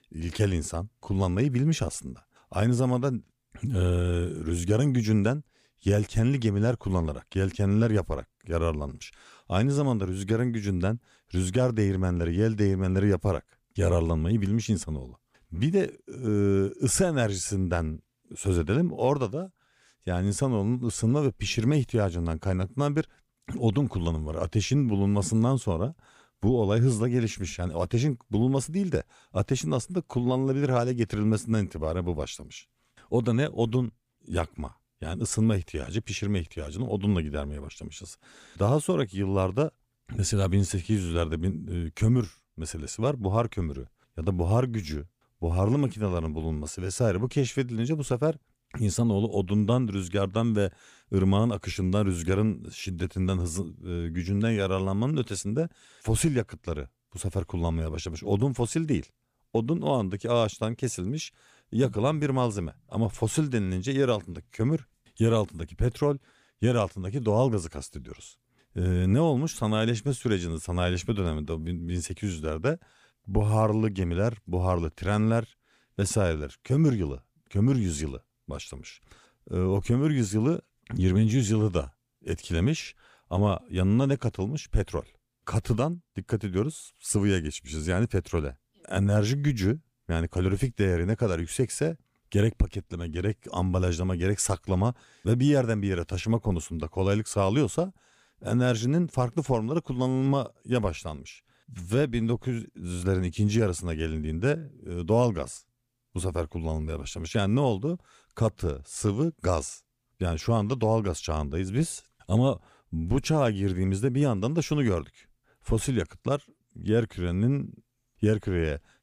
ilkel insan kullanmayı bilmiş aslında. Aynı zamanda e, rüzgarın gücünden Yelkenli gemiler kullanarak, yelkenliler yaparak yararlanmış. Aynı zamanda rüzgarın gücünden rüzgar değirmenleri, yel değirmenleri yaparak yararlanmayı bilmiş insanoğlu. Bir de ıı, ısı enerjisinden söz edelim. Orada da yani insanoğlunun ısınma ve pişirme ihtiyacından kaynaklanan bir odun kullanımı var. Ateşin bulunmasından sonra bu olay hızla gelişmiş. Yani ateşin bulunması değil de ateşin aslında kullanılabilir hale getirilmesinden itibaren bu başlamış. O da ne? Odun yakma. Yani ısınma ihtiyacı, pişirme ihtiyacını odunla gidermeye başlamışız. Daha sonraki yıllarda mesela 1800'lerde bir e, kömür meselesi var. Buhar kömürü ya da buhar gücü, buharlı makinelerin bulunması vesaire bu keşfedilince bu sefer insanoğlu odundan, rüzgardan ve ırmağın akışından, rüzgarın şiddetinden, hız e, gücünden yararlanmanın ötesinde fosil yakıtları bu sefer kullanmaya başlamış. Odun fosil değil. Odun o andaki ağaçtan kesilmiş, yakılan bir malzeme. Ama fosil denilince yer altındaki kömür, yer altındaki petrol, yer altındaki doğalgazı kastediyoruz. Ee, ne olmuş? Sanayileşme sürecinde, sanayileşme döneminde 1800'lerde buharlı gemiler, buharlı trenler vesaireler. Kömür yılı, kömür yüzyılı başlamış. Ee, o kömür yüzyılı 20. yüzyılı da etkilemiş. Ama yanına ne katılmış? Petrol. Katıdan, dikkat ediyoruz, sıvıya geçmişiz yani petrole enerji gücü yani kalorifik değeri ne kadar yüksekse gerek paketleme gerek ambalajlama gerek saklama ve bir yerden bir yere taşıma konusunda kolaylık sağlıyorsa enerjinin farklı formları kullanılmaya başlanmış. Ve 1900'lerin ikinci yarısına gelindiğinde doğal gaz bu sefer kullanılmaya başlamış. Yani ne oldu? Katı, sıvı, gaz. Yani şu anda doğal gaz çağındayız biz. Ama bu çağa girdiğimizde bir yandan da şunu gördük. Fosil yakıtlar yer kürenin yer